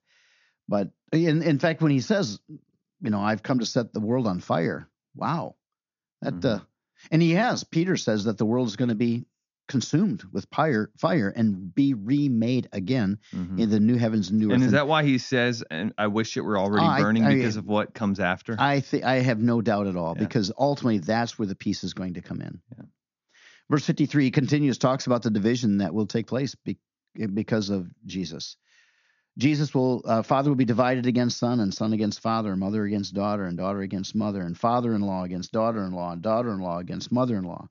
But in, in fact, when he says you know, I've come to set the world on fire. Wow, that mm-hmm. uh, and he has. Peter says that the world is going to be consumed with pyre, fire and be remade again mm-hmm. in the new heavens and new earth. And is that why he says, "I wish it were already oh, burning"? I, I, because I, of what comes after. I th- I have no doubt at all yeah. because ultimately that's where the peace is going to come in. Yeah. Verse fifty three continues talks about the division that will take place be- because of Jesus. Jesus will, uh, father will be divided against son and son against father, and mother against daughter and daughter against mother and father in law against daughter in law and daughter in law against mother in law.